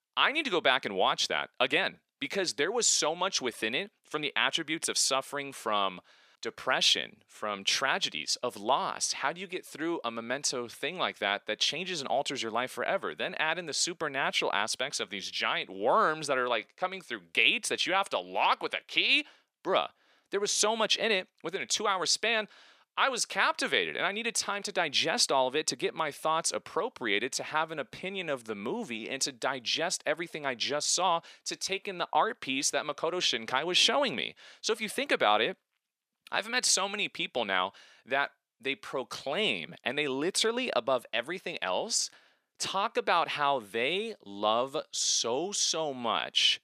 I need to go back and watch that again because there was so much within it from the attributes of suffering from depression, from tragedies of loss. How do you get through a memento thing like that that changes and alters your life forever? Then add in the supernatural aspects of these giant worms that are like coming through gates that you have to lock with a key. Bruh, there was so much in it within a two hour span. I was captivated and I needed time to digest all of it to get my thoughts appropriated, to have an opinion of the movie and to digest everything I just saw to take in the art piece that Makoto Shinkai was showing me. So, if you think about it, I've met so many people now that they proclaim and they literally, above everything else, talk about how they love so, so much